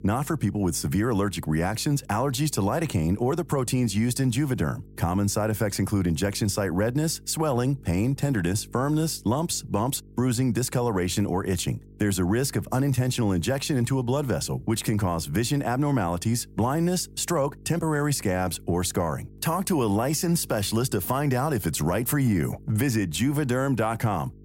Not for people with severe allergic reactions, allergies to lidocaine or the proteins used in Juvederm. Common side effects include injection site redness, swelling, pain, tenderness, firmness, lumps, bumps, bruising, discoloration or itching. There's a risk of unintentional injection into a blood vessel, which can cause vision abnormalities, blindness, stroke, temporary scabs or scarring. Talk to a licensed specialist to find out if it's right for you. Visit juvederm.com.